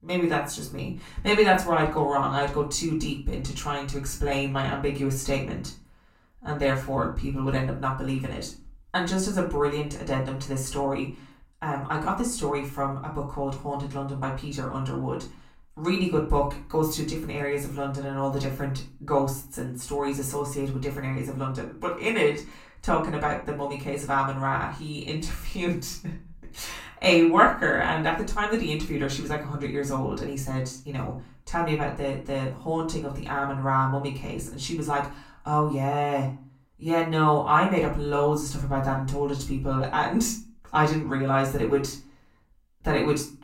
maybe that's just me. Maybe that's where I'd go wrong. I'd go too deep into trying to explain my ambiguous statement. And therefore, people would end up not believing it. And just as a brilliant addendum to this story, um, I got this story from a book called Haunted London by Peter Underwood. Really good book. Goes through different areas of London and all the different ghosts and stories associated with different areas of London. But in it, talking about the mummy case of Amon Ra, he interviewed. a worker and at the time that he interviewed her she was like 100 years old and he said you know tell me about the, the haunting of the Am and ra mummy case and she was like oh yeah yeah no i made up loads of stuff about that and told it to people and i didn't realise that it would that it would